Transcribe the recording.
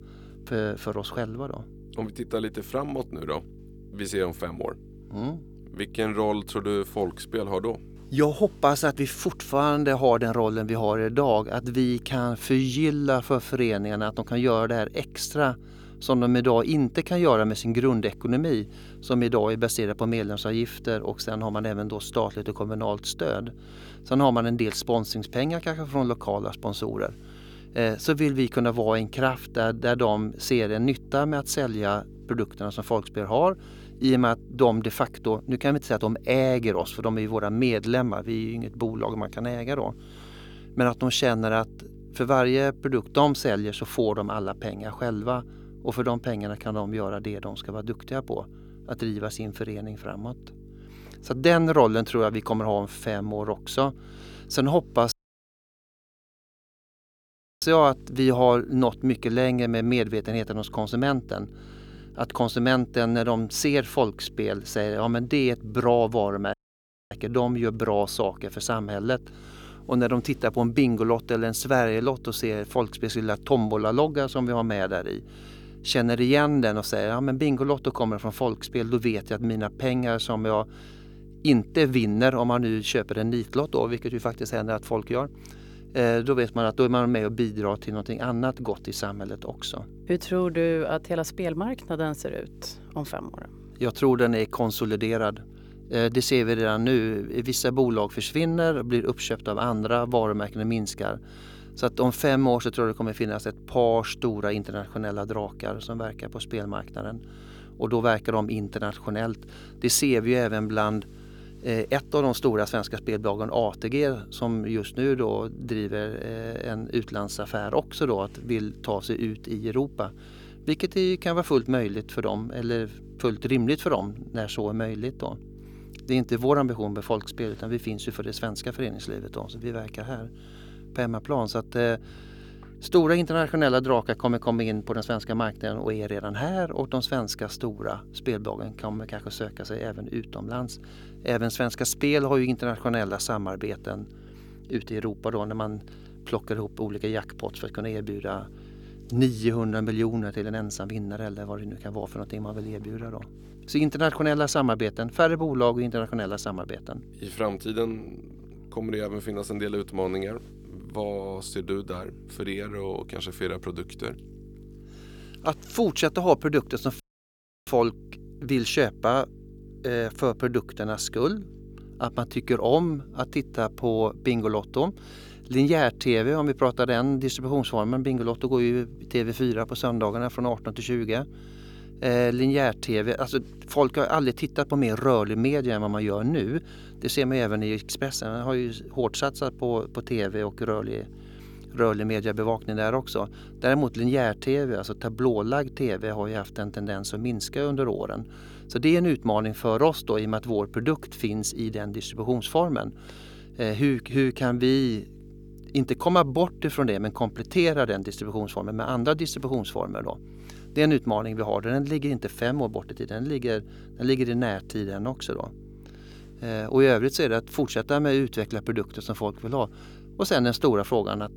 för, för oss själva. Då. Om vi tittar lite framåt nu då vi ser om fem år. Mm. Vilken roll tror du folkspel har då? Jag hoppas att vi fortfarande har den rollen vi har idag. Att vi kan förgylla för föreningarna, att de kan göra det här extra som de idag inte kan göra med sin grundekonomi som idag är baserad på medlemsavgifter och sen har man även då statligt och kommunalt stöd. Sen har man en del sponsringspengar kanske från lokala sponsorer. Eh, så vill vi kunna vara en kraft där, där de ser en nytta med att sälja produkterna som Folkspel har i och med att de de facto, nu kan vi inte säga att de äger oss för de är ju våra medlemmar, vi är ju inget bolag man kan äga då. Men att de känner att för varje produkt de säljer så får de alla pengar själva och för de pengarna kan de göra det de ska vara duktiga på, att driva sin förening framåt. Så den rollen tror jag vi kommer ha om fem år också. Sen hoppas jag att vi har nått mycket längre med medvetenheten hos konsumenten. Att konsumenten när de ser folkspel säger ja, men det är ett bra varumärke, de gör bra saker för samhället. Och när de tittar på en bingolott eller en Sverigelotto och ser folkspels tombolalogga som vi har med där i. Känner igen den och säger att ja, Bingolotto kommer från folkspel, då vet jag att mina pengar som jag inte vinner, om man nu köper en nitlott då, vilket ju faktiskt händer att folk gör. Då vet man att då är man med och bidrar till något annat gott i samhället också. Hur tror du att hela spelmarknaden ser ut om fem år? Jag tror den är konsoliderad. Det ser vi redan nu. Vissa bolag försvinner, och blir uppköpta av andra, varumärkena minskar. Så att Om fem år så tror jag det kommer finnas ett par stora internationella drakar som verkar på spelmarknaden, och då verkar de internationellt. Det ser vi ju även bland ett av de stora svenska spelbolagen, ATG, som just nu då driver en utlandsaffär också, då, att vill ta sig ut i Europa. Vilket det kan vara fullt möjligt för dem eller fullt rimligt för dem när så är möjligt. Då. Det är inte vår ambition med folkspel, utan vi finns ju för det svenska föreningslivet. Då, så vi verkar här, på hemmaplan. Stora internationella drakar kommer komma in på den svenska marknaden och är redan här och de svenska stora spelbolagen kommer kanske söka sig även utomlands. Även Svenska Spel har ju internationella samarbeten ute i Europa då när man plockar ihop olika jackpots för att kunna erbjuda 900 miljoner till en ensam vinnare eller vad det nu kan vara för någonting man vill erbjuda. då. Så internationella samarbeten, färre bolag och internationella samarbeten. I framtiden kommer det även finnas en del utmaningar. Vad ser du där för er och kanske för era produkter? Att fortsätta ha produkter som folk vill köpa för produkternas skull. Att man tycker om att titta på Bingolotto. Linjär-tv, om vi pratar den distributionsformen. Bingolotto går ju i TV4 på söndagarna från 18 till 20. Eh, linjär-tv, alltså folk har aldrig tittat på mer rörlig media än vad man gör nu. Det ser man ju även i Expressen, Man har ju hårt satsat på, på tv och rörlig, rörlig mediebevakning där också. Däremot linjär-tv, alltså tablålagd tv har ju haft en tendens att minska under åren. Så det är en utmaning för oss då i och med att vår produkt finns i den distributionsformen. Eh, hur, hur kan vi, inte komma bort ifrån det, men komplettera den distributionsformen med andra distributionsformer? då det är en utmaning vi har. Den ligger inte fem år bort i tiden. Den ligger, den ligger i närtiden också. Då. Eh, och I övrigt så är det att fortsätta med att utveckla produkter som folk vill ha. Och sen den stora frågan, att